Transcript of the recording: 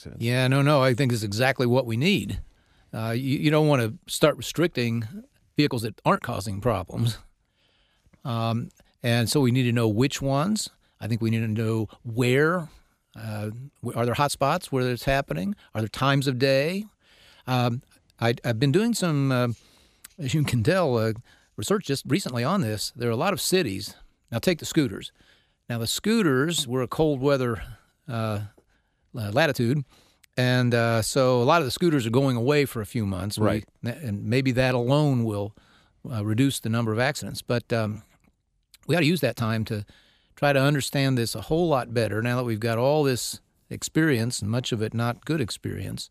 yeah no no i think it's exactly what we need. Uh, you, you don't want to start restricting vehicles that aren't causing problems. Um, and so we need to know which ones. I think we need to know where. Uh, are there hot spots where it's happening? Are there times of day? Um, I, I've been doing some, uh, as you can tell, uh, research just recently on this. There are a lot of cities. Now, take the scooters. Now, the scooters were a cold weather uh, latitude. And uh, so a lot of the scooters are going away for a few months. Right. We, and maybe that alone will uh, reduce the number of accidents. But um, we ought to use that time to try to understand this a whole lot better now that we've got all this experience and much of it not good experience